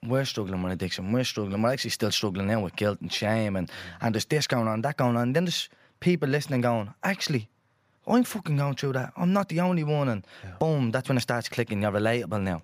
we're struggling with addiction. We're struggling. We're actually still struggling now with guilt and shame, and mm. and there's this going on, that going on. and Then there's people listening, going, actually. I am fucking going through that. I'm not the only one. And yeah. boom, that's when it starts clicking. You're relatable now.